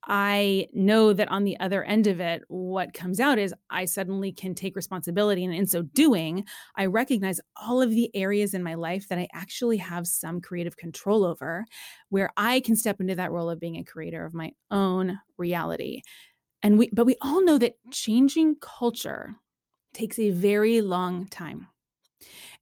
i know that on the other end of it what comes out is i suddenly can take responsibility and in so doing i recognize all of the areas in my life that i actually have some creative control over where i can step into that role of being a creator of my own reality and we but we all know that changing culture takes a very long time